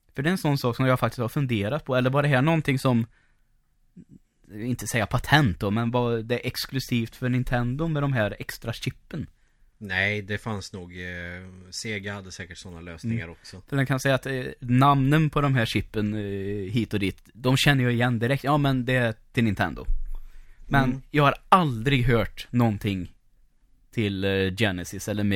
För det är en sån sak som jag faktiskt har funderat på. Eller var det här någonting som... Inte säga patent då, men var det exklusivt för Nintendo med de här extra chippen? Nej, det fanns nog... Sega hade säkert såna lösningar mm. också. Men den kan säga att namnen på de här chippen hit och dit, de känner jag igen direkt. Ja, men det är till Nintendo. Men mm. jag har aldrig hört någonting Till Genesis eller